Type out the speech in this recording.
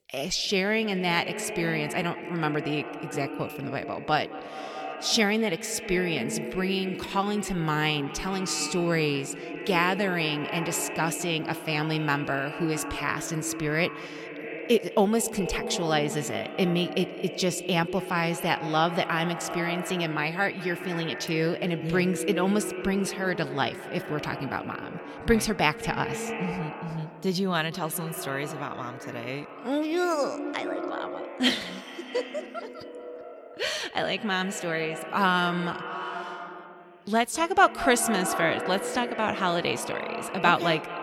sharing in that experience, I don't remember the exact quote from the Bible, but sharing that experience, bringing, calling to mind, telling stories, gathering and discussing a family member who is past in spirit it almost contextualizes it. It may, it it just amplifies that love that I'm experiencing in my heart. You're feeling it too and it yeah. brings it almost brings her to life if we're talking about mom. It brings right. her back to yeah. us. Mm-hmm, mm-hmm. Did you want to tell some stories about mom today? Mm-hmm. I like mama. I like mom stories. Um let's talk about Christmas first. Let's talk about holiday stories about okay. like